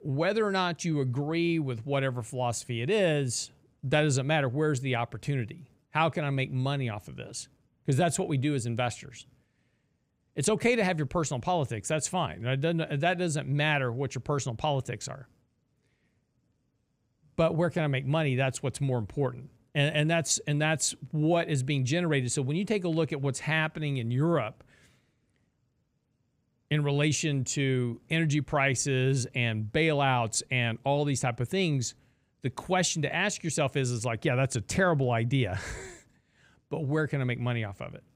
whether or not you agree with whatever philosophy it is, that doesn't matter. Where's the opportunity? How can I make money off of this? because that's what we do as investors it's okay to have your personal politics that's fine it doesn't, that doesn't matter what your personal politics are but where can i make money that's what's more important and, and, that's, and that's what is being generated so when you take a look at what's happening in europe in relation to energy prices and bailouts and all these type of things the question to ask yourself is, is like yeah that's a terrible idea But where can I make money off of it?